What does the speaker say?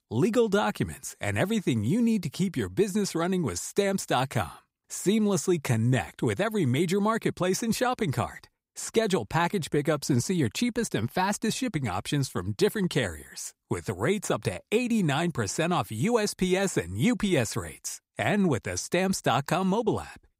legal documents, and everything you need to keep your business running with stamps.com seamlessly connect with every major marketplace and shopping cart. Schedule package pickups and see your cheapest and fastest shipping options from different carriers. With rates up to 89% off USPS and UPS rates. And with the Stamps.com mobile app,